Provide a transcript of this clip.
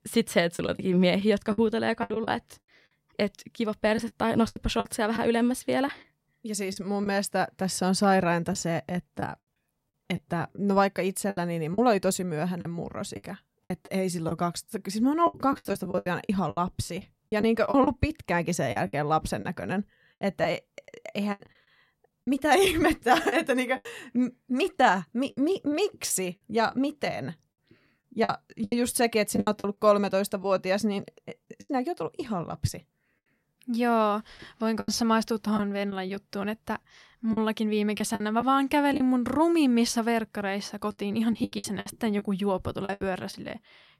sitten se, että sulla on jotenkin miehiä, jotka huutelee kadulla, että et kiva perse, tai nostapa shortsia vähän ylemmäs vielä. Ja siis mun mielestä tässä on sairainta se, että, että no vaikka itselläni, niin mulla oli tosi myöhäinen murrosikä. Että ei silloin, 20, siis mä oon ollut 12-vuotiaana ihan lapsi ja niin kuin ollut pitkäänkin sen jälkeen lapsennäköinen. Että ei, eihän, ihmettää, että niin kuin, mitä ihmettä, mi, että mitä, miksi ja miten? Ja, ja, just sekin, että sinä olet ollut 13-vuotias, niin sinä olet ollut ihan lapsi. Joo, voin kanssa maistua tuohon Venlan juttuun, että mullakin viime kesänä mä vaan kävelin mun rumimmissa verkkareissa kotiin ihan hikisenä. sitten joku juopo tulee pyörä silleen,